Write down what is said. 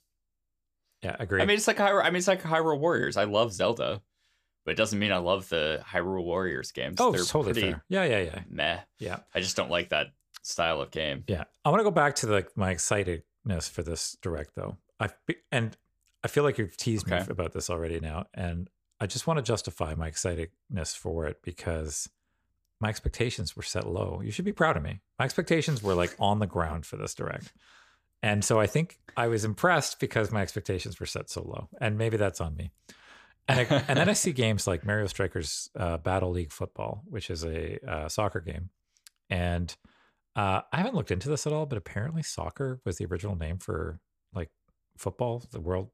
Yeah, agree. I mean it's like Hy- I mean it's like Hyrule Warriors. I love Zelda, but it doesn't mean I love the Hyrule Warriors games. Oh, They're totally. Fair. Yeah, yeah, yeah. Meh. Yeah. I just don't like that style of game. Yeah. I want to go back to like my excitedness for this direct though. I and I feel like you've teased okay. me about this already now and. I just want to justify my excitedness for it because my expectations were set low. You should be proud of me. My expectations were like on the ground for this direct. And so I think I was impressed because my expectations were set so low. And maybe that's on me. And, I, and then I see games like Mario Strikers uh, Battle League Football, which is a uh, soccer game. And uh, I haven't looked into this at all, but apparently soccer was the original name for like football, the world,